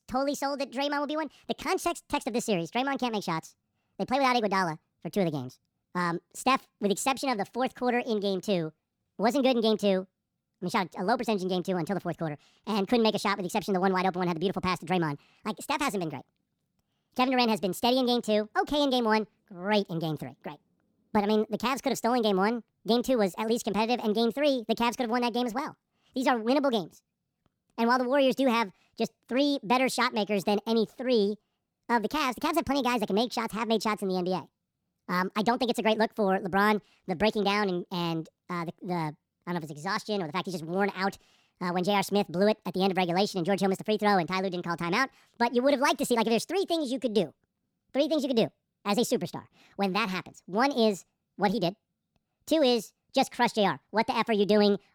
totally sold that Draymond will be one. The context text of this series, Draymond can't make shots. They play without Iguodala for two of the games. Um, Steph. With the exception of the fourth quarter in game two, wasn't good in game two. I mean, shot a, a low percentage in game two until the fourth quarter and couldn't make a shot with the exception of the one wide open one, had the beautiful pass to Draymond. Like, Steph hasn't been great. Kevin Durant has been steady in game two, okay in game one, great in game three. Great. But I mean, the Cavs could have stolen game one. Game two was at least competitive, and game three, the Cavs could have won that game as well. These are winnable games, and while the Warriors do have just three better shot makers than any three of the Cavs, the Cavs have plenty of guys that can make shots, have made shots in the NBA. Um, I don't think it's a great look for LeBron, the breaking down and and uh, the the I don't know if it's exhaustion or the fact he's just worn out uh, when J.R. Smith blew it at the end of regulation and George Hill missed a free throw and Tyloo didn't call timeout. But you would have liked to see, like if there's three things you could do, three things you could do as a superstar when that happens. One is what he did. Two is just crush JR. What the F are you doing?